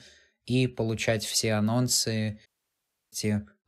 и получать все анонсы новости